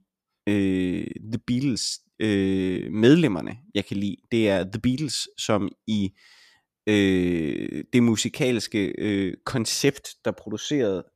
The Beatles-medlemmerne, jeg kan lide. Det er The Beatles, som i det musikalske koncept, der producerede